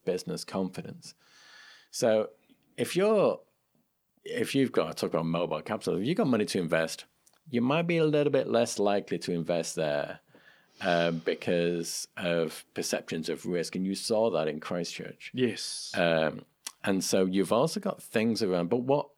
business confidence so if you're if you've got to talk about mobile capital if you've got money to invest you might be a little bit less likely to invest there um uh, because of perceptions of risk and you saw that in christchurch yes um and so you've also got things around but what